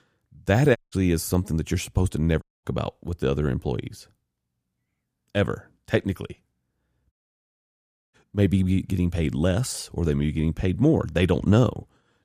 that actually is something that you're supposed to never talk about with the other employees ever technically may be getting paid less, or they may be getting paid more. They don't know.